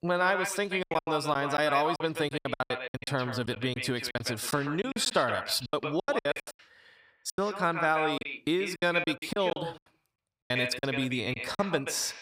when I was thinking along those lines, I had always been thinking about it in terms of it being too expensive for new startups. But what if Silicon Valley is going to be killed? And it's going to be the incumbents